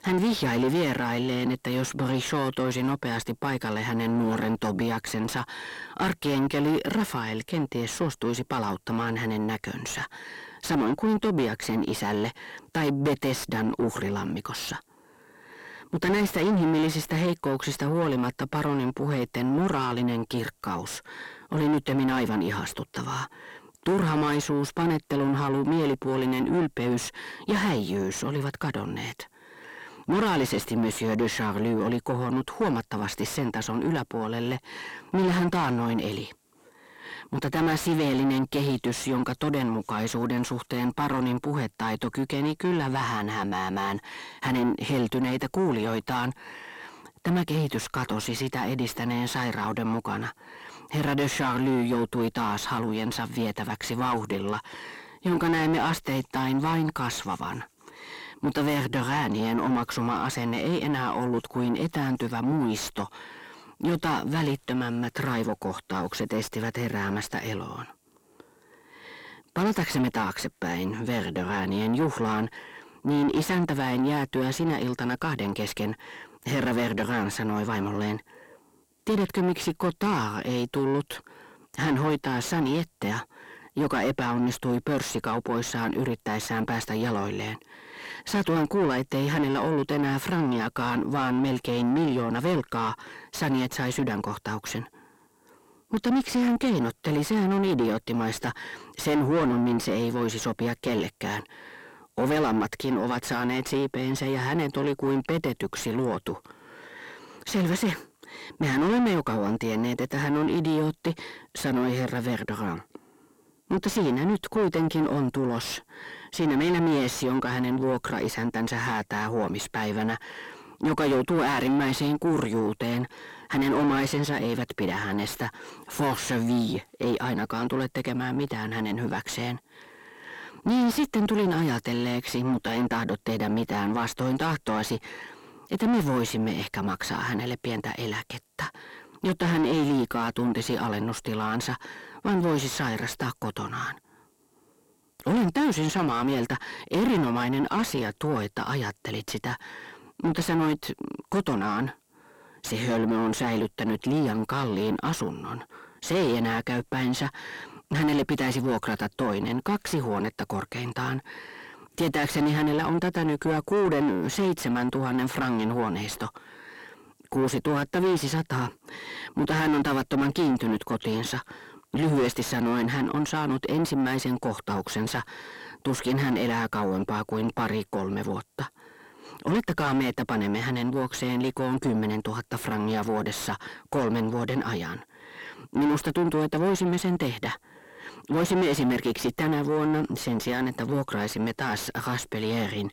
Hän vihjaili vierailleen, että jos Brichot toisi nopeasti paikalle hänen nuoren Tobiaksensa, arkienkeli Rafael kenties suostuisi palauttamaan hänen näkönsä, samoin kuin Tobiaksen isälle tai Betesdan uhrilammikossa. Mutta näistä inhimillisistä heikkouksista huolimatta paronin puheiden moraalinen kirkkaus oli nyt emin aivan ihastuttavaa. Turhamaisuus, panettelun halu, mielipuolinen ylpeys ja häijyys olivat kadonneet. Moraalisesti Monsieur de Charlie oli kohonnut huomattavasti sen tason yläpuolelle, millä hän taannoin eli. Mutta tämä siveellinen kehitys, jonka todenmukaisuuden suhteen paronin puhetaito kykeni kyllä vähän hämäämään hänen heltyneitä kuulijoitaan, tämä kehitys katosi sitä edistäneen sairauden mukana. Herra de Charlie joutui taas halujensa vietäväksi vauhdilla, jonka näemme asteittain vain kasvavan. Mutta Verdöränien omaksuma asenne ei enää ollut kuin etääntyvä muisto, jota välittömämmät raivokohtaukset estivät heräämästä eloon. Palataksemme taaksepäin Verdöränien juhlaan, niin isäntäväen jäätyä sinä iltana kahden kesken, herra Verdörän sanoi vaimolleen. Tiedätkö, miksi kotaa ei tullut? Hän hoitaa Saniettea, joka epäonnistui pörssikaupoissaan yrittäessään päästä jaloilleen. Satuhan kuulla, ettei hänellä ollut enää frangiakaan, vaan melkein miljoona velkaa, Saniet sai sydänkohtauksen. Mutta miksi hän keinotteli? Sehän on idioottimaista. Sen huonommin se ei voisi sopia kellekään. Ovelammatkin ovat saaneet siipeensä ja hänet oli kuin petetyksi luotu. Selvä se. Mehän olemme jo kauan tienneet, että hän on idiootti, sanoi herra Verdran. Mutta siinä nyt kuitenkin on tulos. Siinä meillä mies, jonka hänen vuokraisäntänsä häätää huomispäivänä, joka joutuu äärimmäiseen kurjuuteen. Hänen omaisensa eivät pidä hänestä. Force vie ei ainakaan tule tekemään mitään hänen hyväkseen. Niin sitten tulin ajatelleeksi, mutta en tahdo tehdä mitään vastoin tahtoasi, että me voisimme ehkä maksaa hänelle pientä eläkettä, jotta hän ei liikaa tuntisi alennustilaansa, vaan voisi sairastaa kotonaan. Olen täysin samaa mieltä, erinomainen asia tuo, että ajattelit sitä, mutta sanoit kotonaan. Se hölmö on säilyttänyt liian kalliin asunnon. Se ei enää käy päinsä. Hänelle pitäisi vuokrata toinen, kaksi huonetta korkeintaan. Tietääkseni hänellä on tätä nykyään kuuden seitsemän tuhannen frangin huoneisto. Kuusi tuhatta Mutta hän on tavattoman kiintynyt kotiinsa. Lyhyesti sanoen hän on saanut ensimmäisen kohtauksensa. Tuskin hän elää kauempaa kuin pari kolme vuotta. Olettakaa me, että panemme hänen vuokseen likoon kymmenen tuhatta frangia vuodessa kolmen vuoden ajan. Minusta tuntuu, että voisimme sen tehdä. Voisimme esimerkiksi tänä vuonna, sen sijaan että vuokraisimme taas Raspellierin,